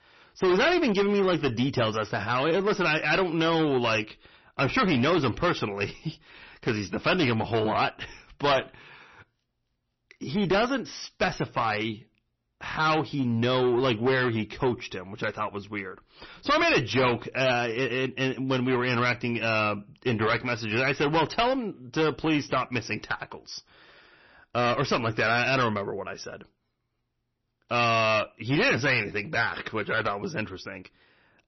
So he's not even giving me like the details as to how. Listen, I, I don't know like. I'm sure he knows him personally because he's defending him a whole lot, but he doesn't specify how he know like where he coached him, which I thought was weird. So I made a joke uh, in, in, when we were interacting uh, in direct messages, I said, "Well, tell him to please stop missing tackles uh, or something like that." I, I don't remember what I said. Uh, he didn't say anything back, which I thought was interesting.